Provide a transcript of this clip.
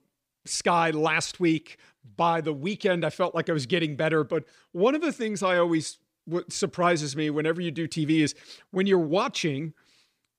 sky last week by the weekend i felt like i was getting better but one of the things i always what surprises me whenever you do tv is when you're watching